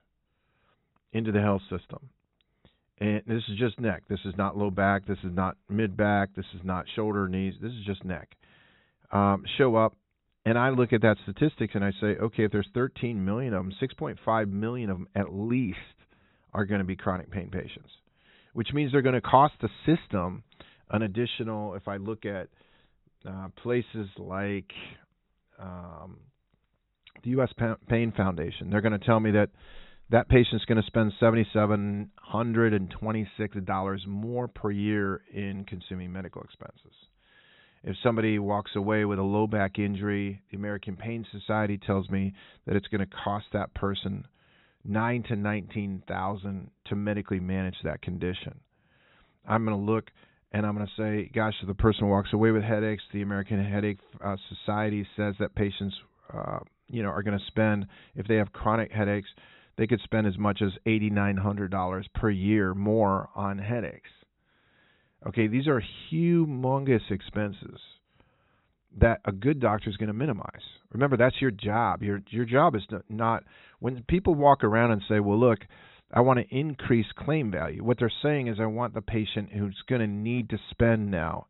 into the health system and this is just neck. This is not low back. This is not mid back. This is not shoulder, knees. This is just neck. Um, show up. And I look at that statistics and I say, okay, if there's 13 million of them, 6.5 million of them at least are going to be chronic pain patients, which means they're going to cost the system an additional. If I look at uh, places like um, the U.S. Pain Foundation, they're going to tell me that. That patient's going to spend seventy-seven hundred and twenty-six dollars more per year in consuming medical expenses. If somebody walks away with a low back injury, the American Pain Society tells me that it's going to cost that person nine to nineteen thousand to medically manage that condition. I'm going to look and I'm going to say, gosh, if the person walks away with headaches, the American Headache Society says that patients, uh, you know, are going to spend if they have chronic headaches. They could spend as much as $8,900 per year more on headaches. Okay, these are humongous expenses that a good doctor is going to minimize. Remember, that's your job. Your, your job is to not when people walk around and say, well, look, I want to increase claim value. What they're saying is, I want the patient who's going to need to spend now